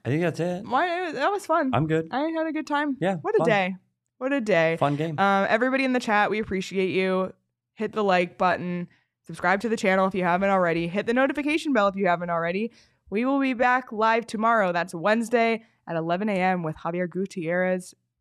that's it. Why, that was fun. I'm good. I had a good time. Yeah. What a fun. day what a day fun game um, everybody in the chat we appreciate you hit the like button subscribe to the channel if you haven't already hit the notification bell if you haven't already we will be back live tomorrow that's wednesday at 11 a.m with javier gutierrez